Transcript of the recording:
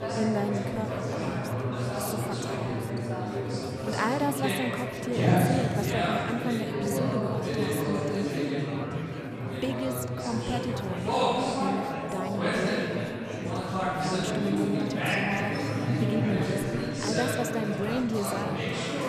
in deinen Körper kommst, dass du vertraust. Und all das, was dein Kopf dir erzählt, was du auch am Anfang der Episode gehört hast, mit dem biggest competitor, nämlich deinem Brain, wie die Frauenstimme in der Meditation sagt, begegnen wirst. All das, was dein Brain dir sagt,